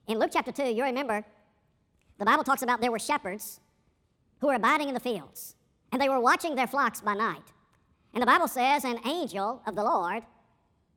In Luke chapter 2, you remember. The Bible talks about there were shepherds who were abiding in the fields, and they were watching their flocks by night. And the Bible says, An angel of the Lord